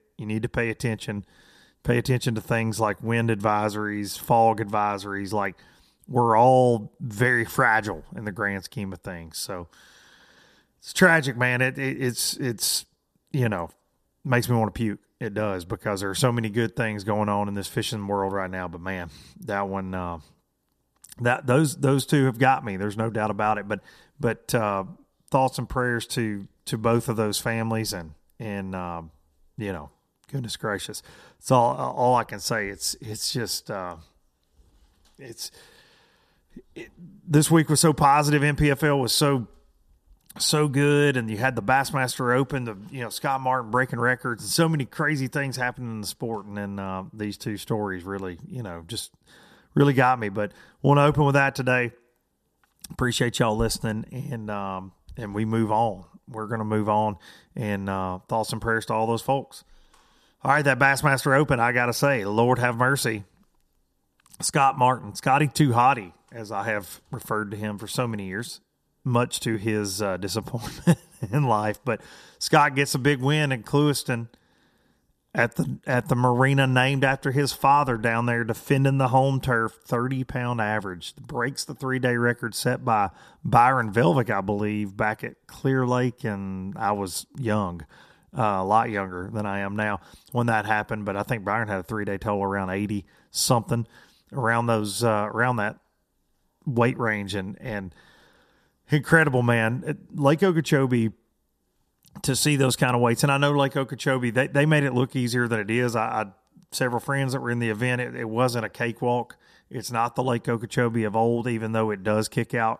You need to pay attention, pay attention to things like wind advisories, fog advisories. Like we're all very fragile in the grand scheme of things. So it's tragic, man. It, it, it's, it's, you know, makes me want to puke. It does because there are so many good things going on in this fishing world right now. But man, that one, uh, that those, those two have got me, there's no doubt about it. But, but, uh, thoughts and prayers to, to both of those families and, and, uh, you know, Goodness gracious! It's all all I can say. It's it's just uh, it's it, this week was so positive. NPFL was so so good, and you had the Bassmaster Open. The you know Scott Martin breaking records and so many crazy things happening in the sport. And then uh, these two stories really you know just really got me. But want to open with that today. Appreciate y'all listening, and um, and we move on. We're gonna move on. And uh, thoughts and prayers to all those folks. All right, that Bassmaster Open. I gotta say, Lord have mercy, Scott Martin, Scotty Too Hotty, as I have referred to him for so many years, much to his uh, disappointment in life. But Scott gets a big win in Cluiston at the at the marina named after his father down there, defending the home turf. Thirty pound average breaks the three day record set by Byron Velvick, I believe, back at Clear Lake, and I was young. Uh, a lot younger than I am now. When that happened, but I think Byron had a three-day total around eighty something, around those, uh around that weight range, and and incredible man At Lake Okeechobee to see those kind of weights. And I know Lake Okeechobee they they made it look easier than it is. I, I several friends that were in the event. It, it wasn't a cakewalk. It's not the Lake Okeechobee of old, even though it does kick